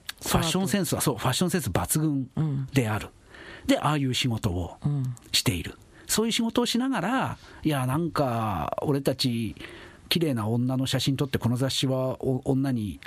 ファッションセンスはそう、ファッションセンス抜群である。うん、で、ああいう仕事をしている、うん。そういう仕事をしながら、いや、なんか、俺たち、綺麗な女女のの写真撮ってこの雑誌はお女に